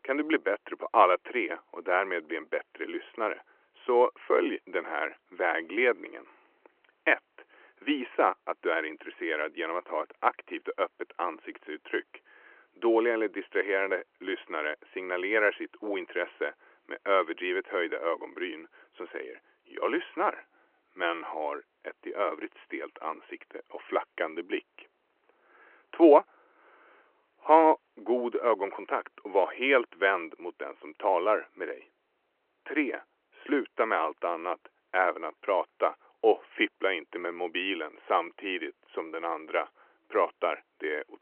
kan du bli bättre på alla tre och därmed bli en bättre lyssnare. Så följ den här vägledningen. 1. Visa att du är intresserad genom att ha ett aktivt och öppet ansiktsuttryck. Dåliga eller distraherande lyssnare signalerar sitt ointresse med överdrivet höjda ögonbryn som säger “jag lyssnar” men har ett i övrigt stelt ansikte och flackande blick. 2. Ha god ögonkontakt och var helt vänd mot den som talar med dig. 3. Sluta med allt annat, även att prata och fippla inte med mobilen samtidigt som den andra pratar det är